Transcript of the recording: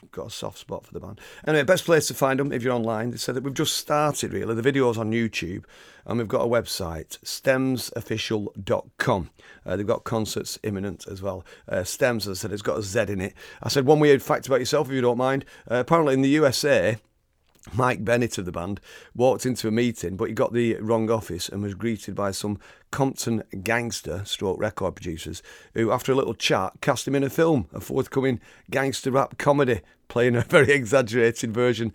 got a soft spot for the band. Anyway, best place to find them, if you're online, they said that we've just started, really. The video's on YouTube, and we've got a website, stemsofficial.com. Uh, they've got concerts imminent as well. Uh, Stems, as I said, it's got a Z in it. I said, one weird fact about yourself, if you don't mind. Uh, apparently, in the USA, Mike Bennett of the band walked into a meeting, but he got the wrong office and was greeted by some Compton Gangster, Stroke Record Producers, who after a little chat, cast him in a film, a forthcoming gangster rap comedy, playing a very exaggerated version